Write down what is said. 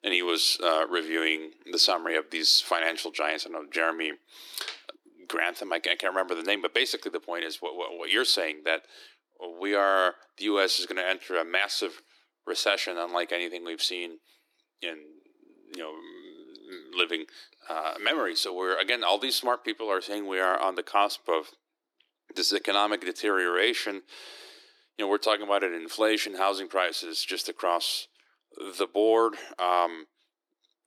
and he was uh reviewing the summary of these financial giants. I know Jeremy. Grantham, I can't remember the name, but basically the point is what, what what you're saying that we are the U.S. is going to enter a massive recession, unlike anything we've seen in you know living uh, memory. So we're again, all these smart people are saying we are on the cusp of this economic deterioration. You know, we're talking about an inflation, housing prices just across the board. Um,